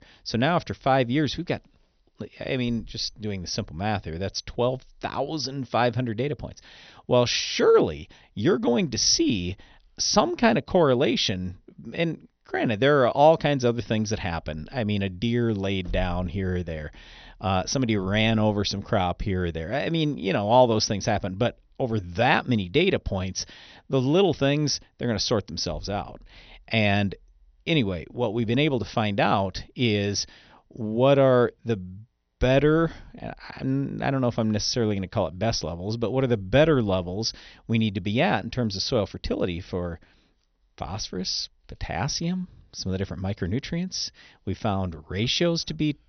so now after five years we've got i mean just doing the simple math here that's 12500 data points well surely you're going to see some kind of correlation and granted there are all kinds of other things that happen i mean a deer laid down here or there uh, somebody ran over some crop here or there. I mean, you know, all those things happen, but over that many data points, the little things, they're going to sort themselves out. And anyway, what we've been able to find out is what are the better, I don't know if I'm necessarily going to call it best levels, but what are the better levels we need to be at in terms of soil fertility for phosphorus, potassium? some of the different micronutrients, we found ratios to be